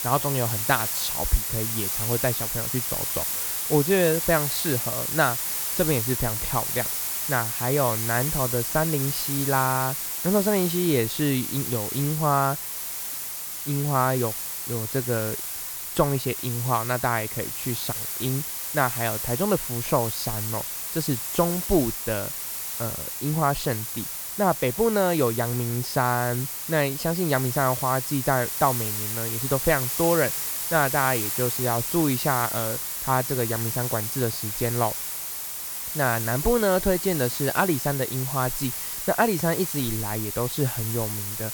然后中间有很大草皮可以野餐或带小朋友去走走，我觉得非常适合。那这边也是非常漂亮，那还有南投的三林溪啦，南投三林溪也是樱有樱花，樱花有有这个种一些樱花，那大家也可以去赏樱。那还有台中的福寿山哦、喔。这是中部的呃樱花圣地，那北部呢有阳明山，那相信阳明山的花季在到每年呢也是都非常多人，那大家也就是要注意一下呃它这个阳明山管制的时间喽。那南部呢推荐的是阿里山的樱花季，那阿里山一直以来也都是很有名的